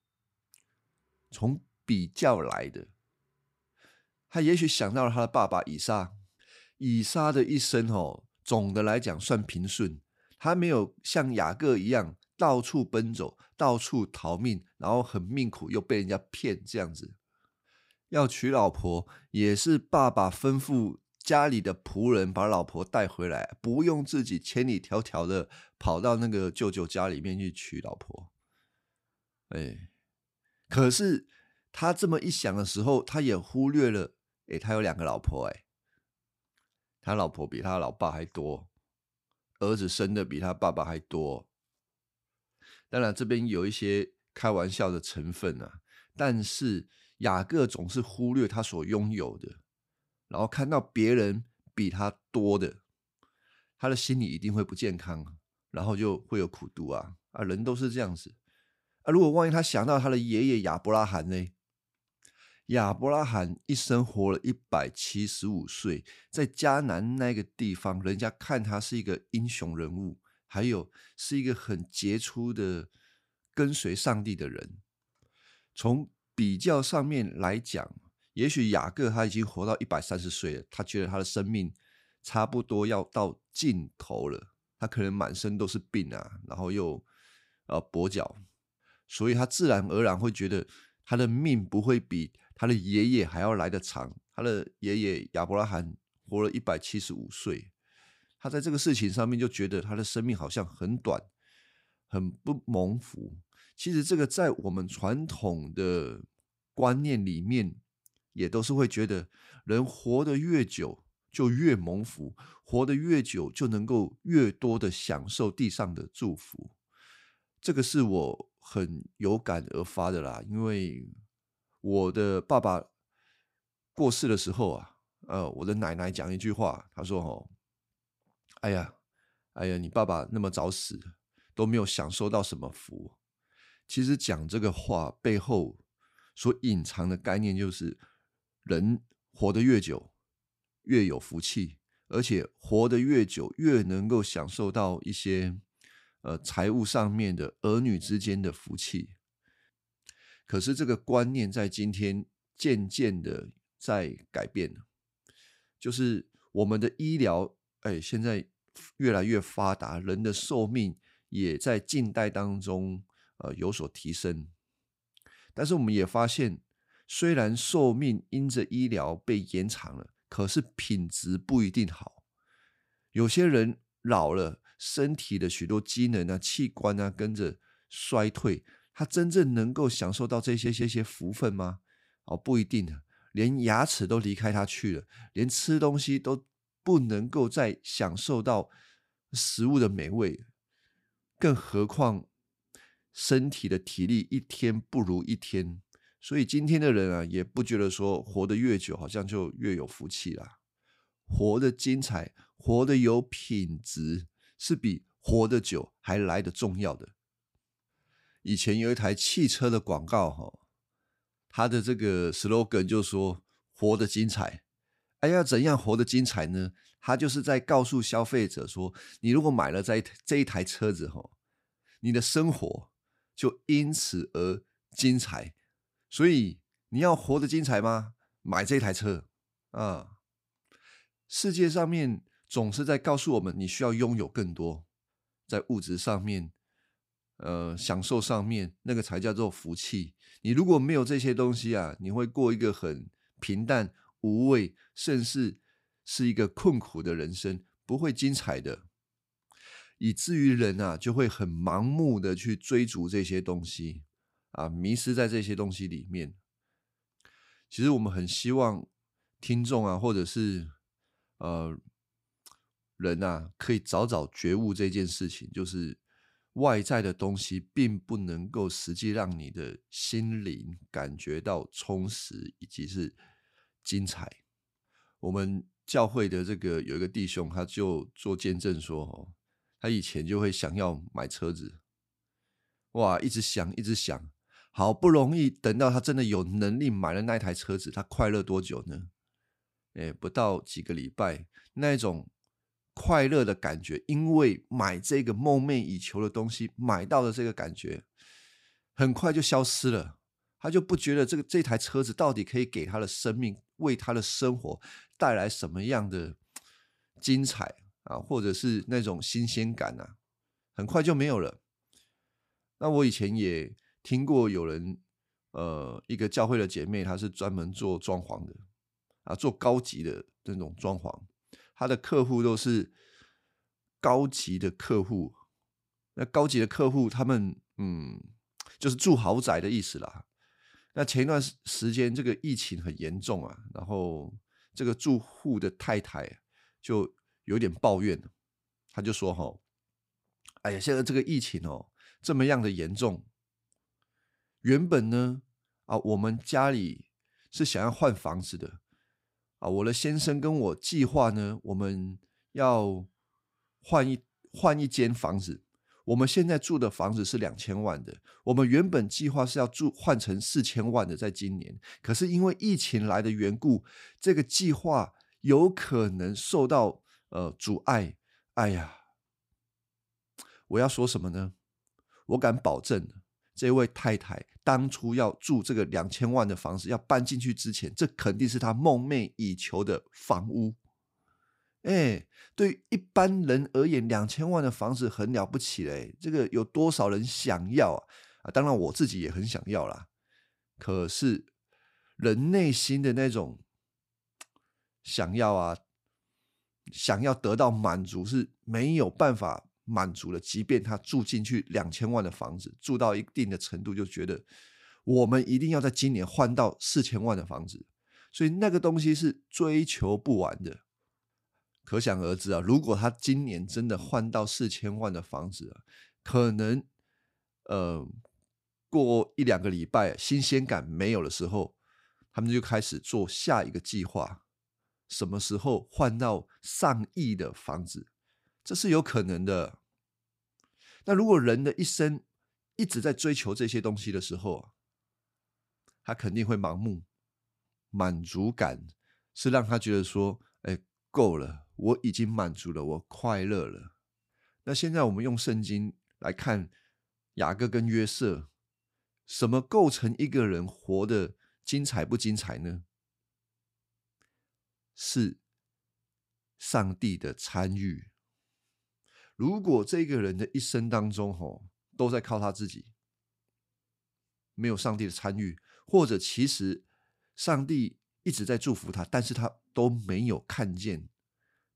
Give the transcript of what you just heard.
？从比较来的。他也许想到了他的爸爸以撒，以撒的一生哦，总的来讲算平顺，他没有像雅各一样到处奔走、到处逃命，然后很命苦，又被人家骗这样子。要娶老婆也是爸爸吩咐。家里的仆人把老婆带回来，不用自己千里迢迢的跑到那个舅舅家里面去娶老婆。哎、欸，可是他这么一想的时候，他也忽略了，哎、欸，他有两个老婆、欸，哎，他老婆比他老爸还多，儿子生的比他爸爸还多。当然，这边有一些开玩笑的成分啊，但是雅各总是忽略他所拥有的。然后看到别人比他多的，他的心理一定会不健康，然后就会有苦读啊啊！啊人都是这样子啊。如果万一他想到他的爷爷亚伯拉罕呢？亚伯拉罕一生活了一百七十五岁，在迦南那个地方，人家看他是一个英雄人物，还有是一个很杰出的跟随上帝的人。从比较上面来讲。也许雅各他已经活到一百三十岁了，他觉得他的生命差不多要到尽头了。他可能满身都是病啊，然后又呃跛脚，所以他自然而然会觉得他的命不会比他的爷爷还要来得长。他的爷爷亚伯拉罕活了一百七十五岁，他在这个事情上面就觉得他的生命好像很短，很不蒙福。其实这个在我们传统的观念里面。也都是会觉得，人活得越久就越蒙福，活得越久就能够越多的享受地上的祝福。这个是我很有感而发的啦，因为我的爸爸过世的时候啊，呃，我的奶奶讲一句话，她说：“哦，哎呀，哎呀，你爸爸那么早死，都没有享受到什么福。”其实讲这个话背后所隐藏的概念就是。人活得越久，越有福气，而且活得越久，越能够享受到一些呃财务上面的儿女之间的福气。可是这个观念在今天渐渐的在改变就是我们的医疗哎，现在越来越发达，人的寿命也在近代当中呃有所提升，但是我们也发现。虽然寿命因着医疗被延长了，可是品质不一定好。有些人老了，身体的许多机能啊、器官啊跟着衰退，他真正能够享受到这些福分吗？哦，不一定。连牙齿都离开他去了，连吃东西都不能够再享受到食物的美味，更何况身体的体力一天不如一天。所以今天的人啊，也不觉得说活得越久，好像就越有福气啦。活得精彩，活得有品质，是比活得久还来得重要的。以前有一台汽车的广告哈，它的这个 slogan 就说“活得精彩”哎呀。哎，要怎样活得精彩呢？他就是在告诉消费者说，你如果买了这这一台车子哈，你的生活就因此而精彩。所以你要活得精彩吗？买这台车啊！世界上面总是在告诉我们，你需要拥有更多，在物质上面，呃，享受上面，那个才叫做福气。你如果没有这些东西啊，你会过一个很平淡无味，甚至是,是一个困苦的人生，不会精彩的。以至于人啊，就会很盲目的去追逐这些东西。啊，迷失在这些东西里面。其实我们很希望听众啊，或者是呃人呐、啊，可以早早觉悟这件事情，就是外在的东西并不能够实际让你的心灵感觉到充实，以及是精彩。我们教会的这个有一个弟兄，他就做见证说，哦，他以前就会想要买车子，哇，一直想，一直想。好不容易等到他真的有能力买了那台车子，他快乐多久呢？诶、欸，不到几个礼拜，那种快乐的感觉，因为买这个梦寐以求的东西，买到的这个感觉，很快就消失了。他就不觉得这个这台车子到底可以给他的生命、为他的生活带来什么样的精彩啊，或者是那种新鲜感啊，很快就没有了。那我以前也。听过有人，呃，一个教会的姐妹，她是专门做装潢的啊，做高级的那种装潢，她的客户都是高级的客户。那高级的客户，他们嗯，就是住豪宅的意思啦。那前一段时间，这个疫情很严重啊，然后这个住户的太太就有点抱怨她就说、哦：“哈，哎呀，现在这个疫情哦，这么样的严重。”原本呢，啊，我们家里是想要换房子的，啊，我的先生跟我计划呢，我们要换一换一间房子。我们现在住的房子是两千万的，我们原本计划是要住换成四千万的，在今年。可是因为疫情来的缘故，这个计划有可能受到呃阻碍。哎呀，我要说什么呢？我敢保证。这位太太当初要住这个两千万的房子，要搬进去之前，这肯定是她梦寐以求的房屋。哎、欸，对于一般人而言，两千万的房子很了不起嘞、欸。这个有多少人想要啊,啊，当然我自己也很想要啦。可是，人内心的那种想要啊，想要得到满足是没有办法。满足了，即便他住进去两千万的房子，住到一定的程度，就觉得我们一定要在今年换到四千万的房子，所以那个东西是追求不完的。可想而知啊，如果他今年真的换到四千万的房子，可能呃过一两个礼拜新鲜感没有的时候，他们就开始做下一个计划，什么时候换到上亿的房子。这是有可能的。那如果人的一生一直在追求这些东西的时候他肯定会盲目。满足感是让他觉得说：“哎、欸，够了，我已经满足了，我快乐了。”那现在我们用圣经来看雅各跟约瑟，什么构成一个人活得精彩不精彩呢？是上帝的参与。如果这个人的一生当中，吼都在靠他自己，没有上帝的参与，或者其实上帝一直在祝福他，但是他都没有看见